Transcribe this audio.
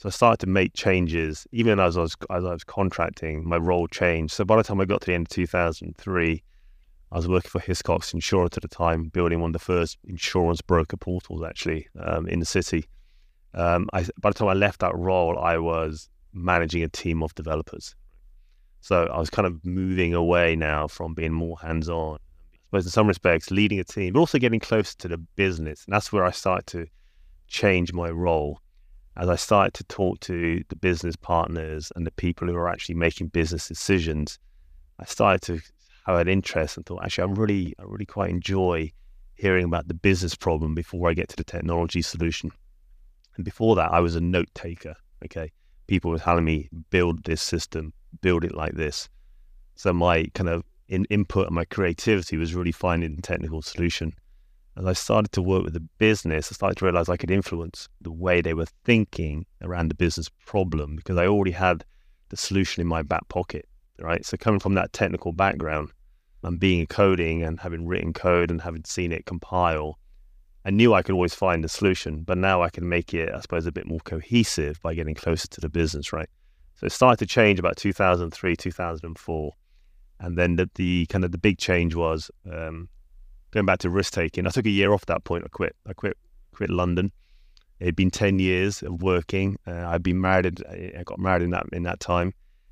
I started to make changes. Even as I was as I was contracting, my role changed. So by the time I got to the end of two thousand three. I was working for Hiscox Insurance at the time, building one of the first insurance broker portals, actually, um, in the city. Um, I, by the time I left that role, I was managing a team of developers. So I was kind of moving away now from being more hands-on. But in some respects, leading a team, but also getting closer to the business. And that's where I started to change my role. As I started to talk to the business partners and the people who are actually making business decisions, I started to... I had interest and thought actually I really, I really quite enjoy hearing about the business problem before I get to the technology solution. And before that, I was a note taker. Okay. People were telling me, build this system, build it like this. So my kind of in- input and my creativity was really finding the technical solution. As I started to work with the business, I started to realize I could influence the way they were thinking around the business problem because I already had the solution in my back pocket. Right, so coming from that technical background and being coding and having written code and having seen it compile, I knew I could always find a solution. But now I can make it, I suppose, a bit more cohesive by getting closer to the business. Right, so it started to change about 2003, 2004, and then the, the kind of the big change was um, going back to risk taking. I took a year off. At that point, I quit. I quit. Quit London. It'd been 10 years of working. Uh, I'd been married. I got married in that in that time.